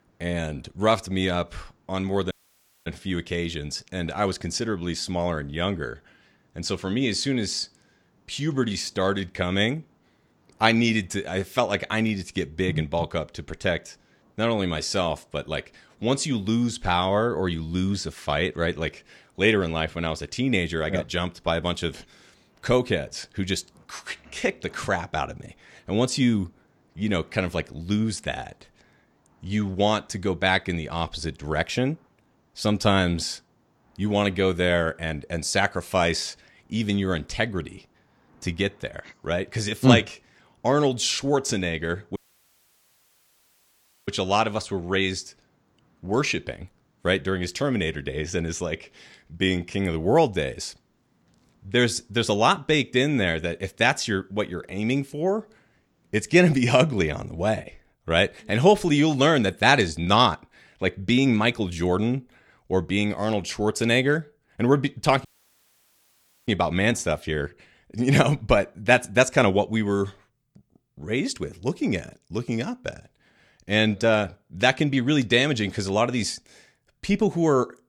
and roughed me up on more than a few occasions. And I was considerably smaller and younger, and so for me, as soon as puberty started coming, I needed to. I felt like I needed to get big mm-hmm. and bulk up to protect. Not only myself, but like once you lose power or you lose a fight, right? Like later in life, when I was a teenager, I right. got jumped by a bunch of cokeheads who just kicked the crap out of me. And once you, you know, kind of like lose that, you want to go back in the opposite direction. Sometimes you want to go there and and sacrifice even your integrity to get there, right? Because if mm-hmm. like Arnold Schwarzenegger, which a lot of us were raised worshipping, right, during his terminator days and his like being king of the world days. There's there's a lot baked in there that if that's your what you're aiming for, it's going to be ugly on the way, right? And hopefully you'll learn that that is not like being Michael Jordan or being Arnold Schwarzenegger. And we're talking about man stuff here, you know, but that's that's kind of what we were raised with, looking at, looking up at. And uh that can be really damaging because a lot of these People who are